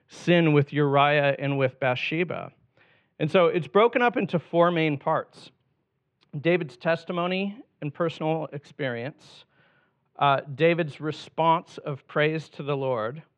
sin with Uriah and with Bathsheba. And so it's broken up into four main parts David's testimony and personal experience, uh, David's response of praise to the Lord,